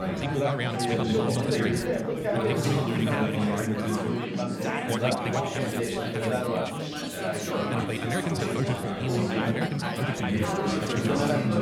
And people will go around and sweep up the glass off the streets. And the people doing the looting and the burning and the rioting will go home. Or at least there won't be cameras out there capturing the footage. And it'll be Americans have voted for healing. Americans have voted for unity with the election of Joe Biden.